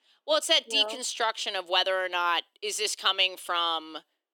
well it's that deconstruction of whether or not is this coming from